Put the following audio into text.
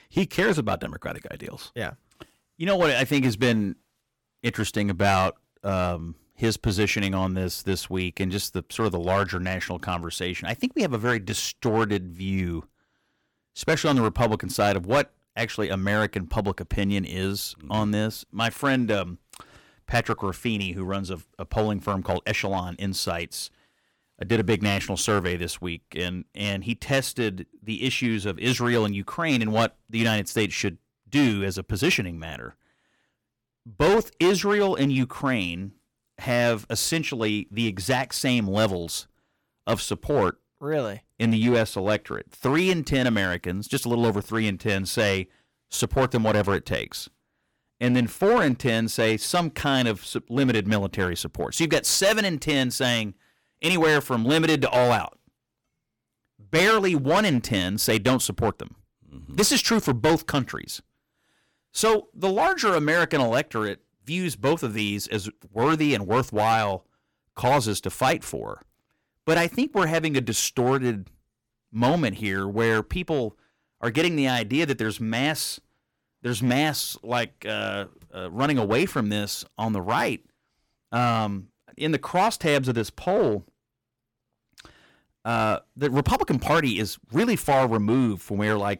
he cares about democratic ideals yeah you know what i think has been interesting about um, his positioning on this this week and just the sort of the larger national conversation i think we have a very distorted view especially on the republican side of what actually american public opinion is mm-hmm. on this my friend um, patrick raffini, who runs a, a polling firm called echelon insights, did a big national survey this week, and, and he tested the issues of israel and ukraine and what the united states should do as a positioning matter. both israel and ukraine have essentially the exact same levels of support, really, in the u.s. electorate. three in ten americans, just a little over three in ten, say support them whatever it takes. And then four in 10 say some kind of limited military support. So you've got seven in 10 saying anywhere from limited to all out. Barely one in 10 say don't support them. Mm-hmm. This is true for both countries. So the larger American electorate views both of these as worthy and worthwhile causes to fight for. But I think we're having a distorted moment here where people are getting the idea that there's mass there's mass like uh, uh, running away from this on the right um, in the crosstabs of this poll uh, the republican party is really far removed from where